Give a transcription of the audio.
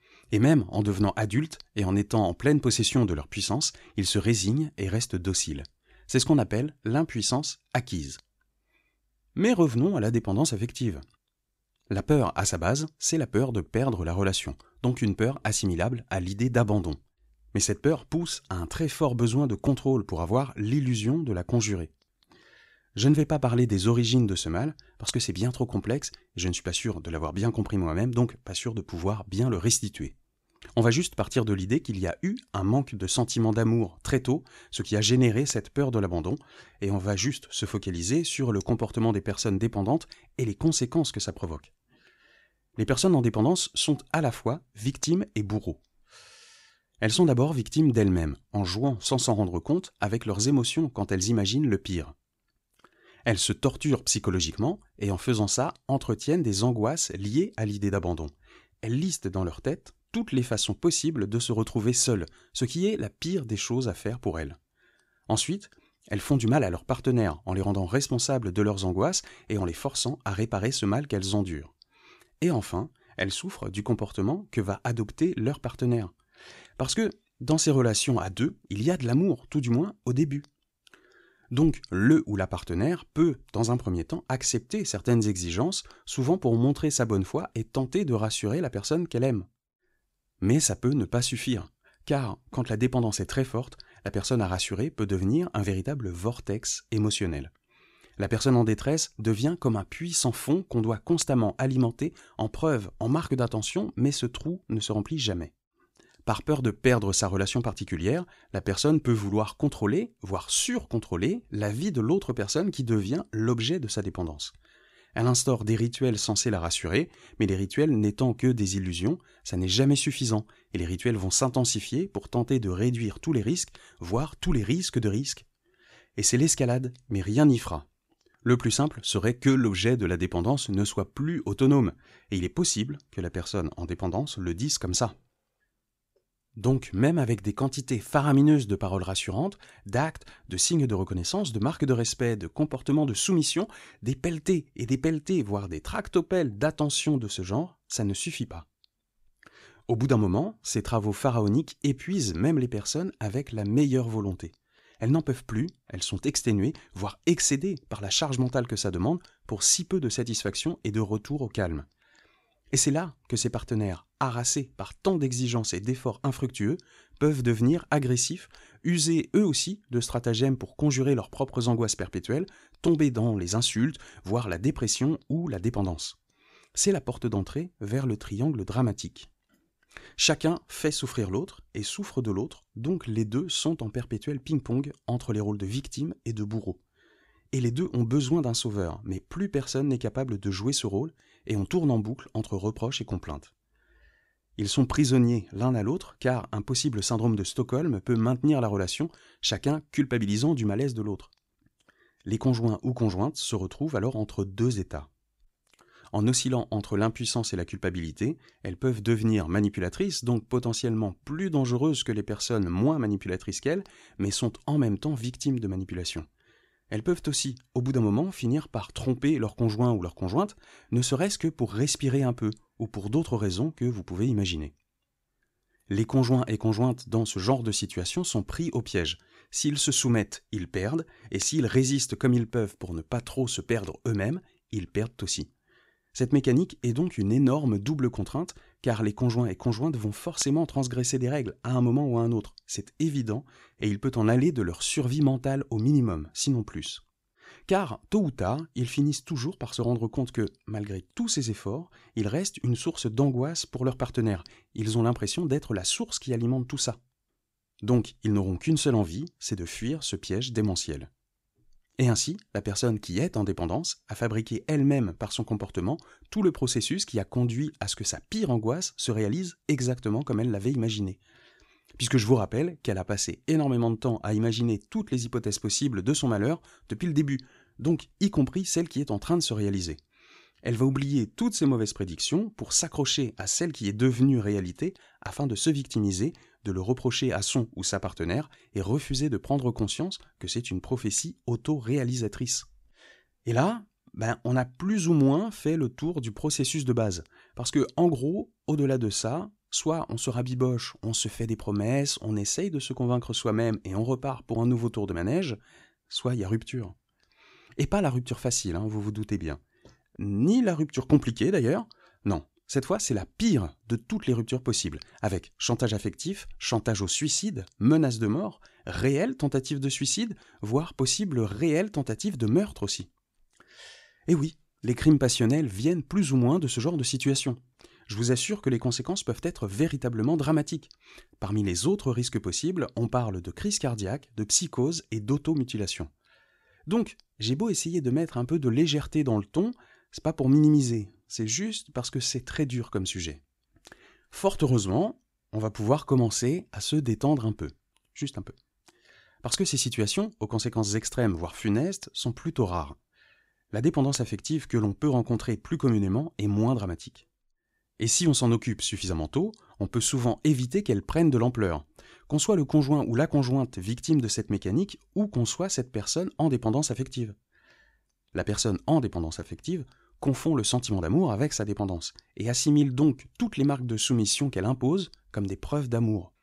Et même en devenant adultes et en étant en pleine possession de leur puissance, ils se résignent et restent dociles. C'est ce qu'on appelle l'impuissance acquise. Mais revenons à la dépendance affective. La peur à sa base, c'est la peur de perdre la relation, donc une peur assimilable à l'idée d'abandon. Mais cette peur pousse à un très fort besoin de contrôle pour avoir l'illusion de la conjurer. Je ne vais pas parler des origines de ce mal, parce que c'est bien trop complexe, je ne suis pas sûr de l'avoir bien compris moi-même, donc pas sûr de pouvoir bien le restituer. On va juste partir de l'idée qu'il y a eu un manque de sentiment d'amour très tôt, ce qui a généré cette peur de l'abandon, et on va juste se focaliser sur le comportement des personnes dépendantes et les conséquences que ça provoque. Les personnes en dépendance sont à la fois victimes et bourreaux. Elles sont d'abord victimes d'elles-mêmes, en jouant sans s'en rendre compte avec leurs émotions quand elles imaginent le pire. Elles se torturent psychologiquement et en faisant ça entretiennent des angoisses liées à l'idée d'abandon. Elles listent dans leur tête toutes les façons possibles de se retrouver seules, ce qui est la pire des choses à faire pour elles. Ensuite, elles font du mal à leurs partenaires en les rendant responsables de leurs angoisses et en les forçant à réparer ce mal qu'elles endurent. Et enfin, elles souffrent du comportement que va adopter leur partenaire. Parce que dans ces relations à deux, il y a de l'amour, tout du moins au début. Donc le ou la partenaire peut, dans un premier temps, accepter certaines exigences, souvent pour montrer sa bonne foi et tenter de rassurer la personne qu'elle aime. Mais ça peut ne pas suffire, car quand la dépendance est très forte, la personne à rassurer peut devenir un véritable vortex émotionnel. La personne en détresse devient comme un puits sans fond qu'on doit constamment alimenter en preuve, en marque d'attention, mais ce trou ne se remplit jamais. Par peur de perdre sa relation particulière, la personne peut vouloir contrôler, voire surcontrôler, la vie de l'autre personne qui devient l'objet de sa dépendance. Elle instaure des rituels censés la rassurer, mais les rituels n'étant que des illusions, ça n'est jamais suffisant, et les rituels vont s'intensifier pour tenter de réduire tous les risques, voire tous les risques de risques. Et c'est l'escalade, mais rien n'y fera. Le plus simple serait que l'objet de la dépendance ne soit plus autonome, et il est possible que la personne en dépendance le dise comme ça. Donc même avec des quantités faramineuses de paroles rassurantes, d'actes, de signes de reconnaissance, de marques de respect, de comportements de soumission, des pelletés et des pelletés, voire des tractopelles d'attention de ce genre, ça ne suffit pas. Au bout d'un moment, ces travaux pharaoniques épuisent même les personnes avec la meilleure volonté. Elles n'en peuvent plus, elles sont exténuées, voire excédées par la charge mentale que ça demande, pour si peu de satisfaction et de retour au calme. Et c'est là que ces partenaires, harassés par tant d'exigences et d'efforts infructueux, peuvent devenir agressifs, user eux aussi de stratagèmes pour conjurer leurs propres angoisses perpétuelles, tomber dans les insultes, voire la dépression ou la dépendance. C'est la porte d'entrée vers le triangle dramatique. Chacun fait souffrir l'autre et souffre de l'autre, donc les deux sont en perpétuel ping-pong entre les rôles de victime et de bourreau. Et les deux ont besoin d'un sauveur, mais plus personne n'est capable de jouer ce rôle et on tourne en boucle entre reproches et complaintes. Ils sont prisonniers l'un à l'autre car un possible syndrome de Stockholm peut maintenir la relation, chacun culpabilisant du malaise de l'autre. Les conjoints ou conjointes se retrouvent alors entre deux états. En oscillant entre l'impuissance et la culpabilité, elles peuvent devenir manipulatrices, donc potentiellement plus dangereuses que les personnes moins manipulatrices qu'elles, mais sont en même temps victimes de manipulation. Elles peuvent aussi, au bout d'un moment, finir par tromper leur conjoint ou leur conjointe, ne serait-ce que pour respirer un peu, ou pour d'autres raisons que vous pouvez imaginer. Les conjoints et conjointes dans ce genre de situation sont pris au piège. S'ils se soumettent, ils perdent, et s'ils résistent comme ils peuvent pour ne pas trop se perdre eux-mêmes, ils perdent aussi. Cette mécanique est donc une énorme double contrainte, car les conjoints et conjointes vont forcément transgresser des règles à un moment ou à un autre, c'est évident, et il peut en aller de leur survie mentale au minimum, sinon plus. Car, tôt ou tard, ils finissent toujours par se rendre compte que, malgré tous ces efforts, ils restent une source d'angoisse pour leur partenaire, ils ont l'impression d'être la source qui alimente tout ça. Donc, ils n'auront qu'une seule envie, c'est de fuir ce piège démentiel. Et ainsi, la personne qui est en dépendance a fabriqué elle-même par son comportement tout le processus qui a conduit à ce que sa pire angoisse se réalise exactement comme elle l'avait imaginé. Puisque je vous rappelle qu'elle a passé énormément de temps à imaginer toutes les hypothèses possibles de son malheur depuis le début, donc y compris celle qui est en train de se réaliser. Elle va oublier toutes ses mauvaises prédictions pour s'accrocher à celle qui est devenue réalité afin de se victimiser de le reprocher à son ou sa partenaire et refuser de prendre conscience que c'est une prophétie auto-réalisatrice. Et là, ben, on a plus ou moins fait le tour du processus de base, parce que en gros, au-delà de ça, soit on se rabiboche, on se fait des promesses, on essaye de se convaincre soi-même et on repart pour un nouveau tour de manège, soit il y a rupture, et pas la rupture facile, hein, vous vous doutez bien, ni la rupture compliquée, d'ailleurs, non. Cette fois, c'est la pire de toutes les ruptures possibles, avec chantage affectif, chantage au suicide, menace de mort, réelle tentative de suicide, voire possible réelle tentative de meurtre aussi. Et oui, les crimes passionnels viennent plus ou moins de ce genre de situation. Je vous assure que les conséquences peuvent être véritablement dramatiques. Parmi les autres risques possibles, on parle de crise cardiaque, de psychose et d'automutilation. Donc, j'ai beau essayer de mettre un peu de légèreté dans le ton, c'est pas pour minimiser. C'est juste parce que c'est très dur comme sujet. Fort heureusement, on va pouvoir commencer à se détendre un peu. Juste un peu. Parce que ces situations, aux conséquences extrêmes, voire funestes, sont plutôt rares. La dépendance affective que l'on peut rencontrer plus communément est moins dramatique. Et si on s'en occupe suffisamment tôt, on peut souvent éviter qu'elle prenne de l'ampleur. Qu'on soit le conjoint ou la conjointe victime de cette mécanique ou qu'on soit cette personne en dépendance affective. La personne en dépendance affective confond le sentiment d'amour avec sa dépendance, et assimile donc toutes les marques de soumission qu'elle impose comme des preuves d'amour.